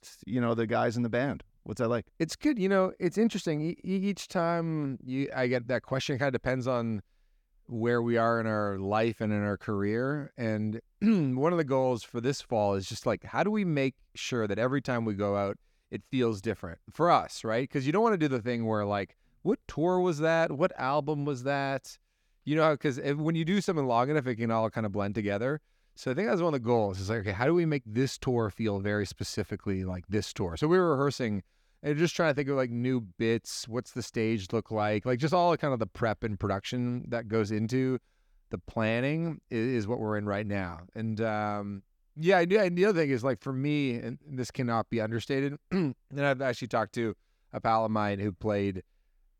you know the guys in the band? what's that like it's good you know it's interesting e- each time you, i get that question kind of depends on where we are in our life and in our career and one of the goals for this fall is just like how do we make sure that every time we go out it feels different for us right because you don't want to do the thing where like what tour was that what album was that you know because when you do something long enough it can all kind of blend together so i think that's one of the goals is like okay how do we make this tour feel very specifically like this tour so we were rehearsing and just trying to think of like new bits, what's the stage look like? Like, just all kind of the prep and production that goes into the planning is what we're in right now. And um, yeah, and the other thing is like for me, and this cannot be understated, and I've actually talked to a pal of mine who played